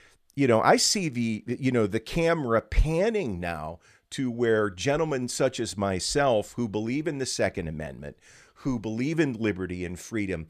you know i see the you know the camera panning now to where gentlemen such as myself who believe in the second amendment who believe in liberty and freedom